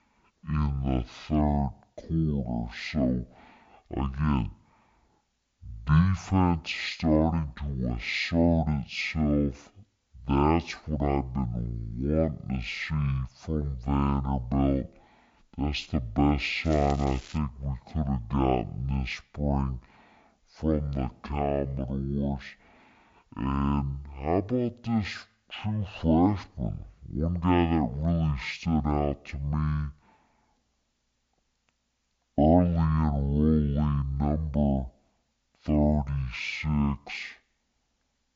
in the third quarter. So, again, defense starting to assert itself. That's what I've been wanting to see from Vanderbilt. That's the best sign I think we could have gotten this spring from the Commodores. And how about this true freshman? One guy that really stood out to me. Early enrollee number 36,